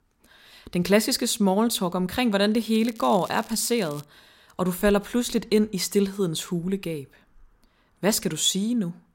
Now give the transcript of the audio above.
Den klassiske small talk omkring, hvordan det hele går, er passeret, og du falder pludselig ind i stillhedens hulegab. Hvad skal du sige nu?